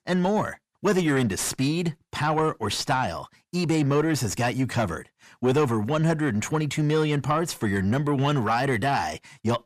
and more. Whether you're into speed, power, or style, eBay Motors has got you covered. With over 122 million parts for your number one ride or die, you'll